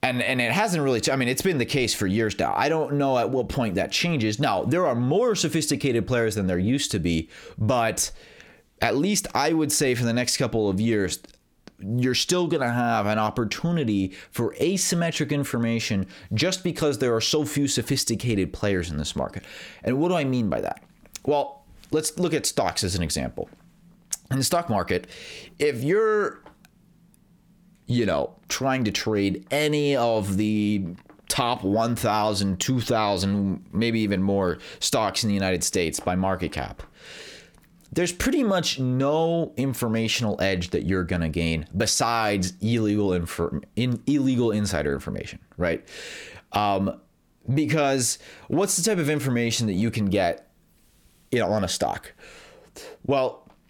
and, and it hasn't really, changed. I mean, it's been the case for years now. I don't know at what point that changes. Now, there are more sophisticated players than there used to be, but at least I would say for the next couple of years, you're still going to have an opportunity for asymmetric information just because there are so few sophisticated players in this market. And what do I mean by that? Well, let's look at stocks as an example. In the stock market, if you're you know trying to trade any of the top 1000 2000 maybe even more stocks in the United States by market cap there's pretty much no informational edge that you're going to gain besides illegal infor- in illegal insider information right um, because what's the type of information that you can get you know, on a stock well